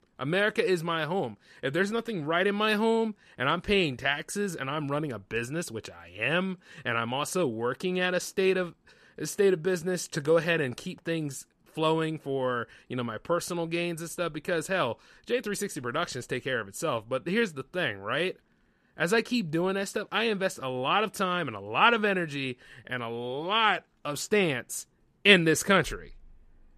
America is my home. If there's nothing right in my home and I'm paying taxes and I'm running a business, which I am, and I'm also working at a state of a state of business to go ahead and keep things flowing for you know my personal gains and stuff because hell j360 productions take care of itself but here's the thing right as i keep doing that stuff i invest a lot of time and a lot of energy and a lot of stance in this country